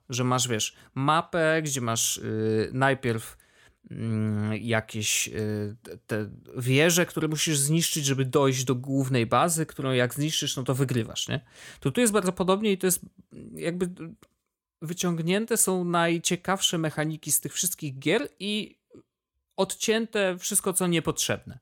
że masz, wiesz, mapę, gdzie masz najpierw jakieś te wieże, które musisz zniszczyć, żeby dojść do głównej bazy, którą jak zniszczysz, no to wygrywasz, nie? To tu jest bardzo podobnie i to jest jakby. Wyciągnięte są najciekawsze mechaniki z tych wszystkich gier, i odcięte wszystko, co niepotrzebne.